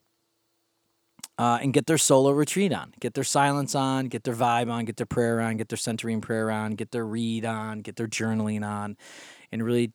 Uh, and get their solo retreat on. Get their silence on. Get their vibe on. Get their prayer on. Get their centering prayer on. Get their read on. Get their journaling on, and really